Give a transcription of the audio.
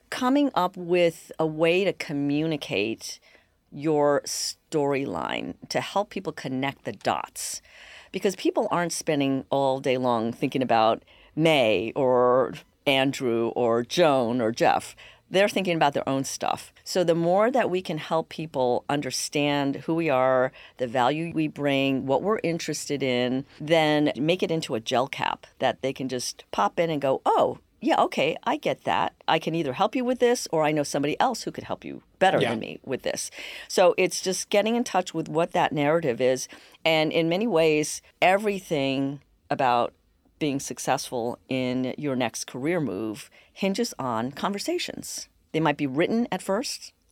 coming up with a way to communicate. Your storyline to help people connect the dots because people aren't spending all day long thinking about May or Andrew or Joan or Jeff, they're thinking about their own stuff. So, the more that we can help people understand who we are, the value we bring, what we're interested in, then make it into a gel cap that they can just pop in and go, Oh, yeah, okay, I get that. I can either help you with this or I know somebody else who could help you better yeah. than me with this. So it's just getting in touch with what that narrative is. And in many ways, everything about being successful in your next career move hinges on conversations. They might be written at first,